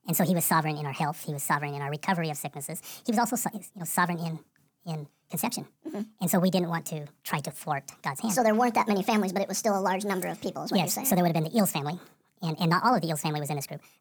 and so he was sovereign in our health he was sovereign in our recovery of sicknesses he was also so, you know sovereign in in conception mm-hmm. And so we didn't want to try to thwart God's hand. So there weren't that many families, but it was still a large number of people is what yes. you're saying. Yes, so there would have been the Eels family, and, and not all of the Eels family was in this group.